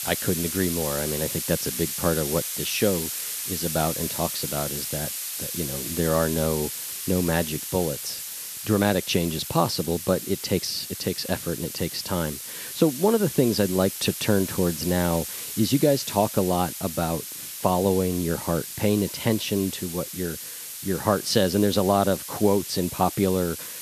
i couldn 't agree more. I mean, I think that 's a big part of what this show is about and talks about is that, that you know there are no no magic bullets. dramatic change is possible, but it takes it takes effort and it takes time so one of the things i 'd like to turn towards now is you guys talk a lot about following your heart, paying attention to what your your heart says and there's a lot of quotes in popular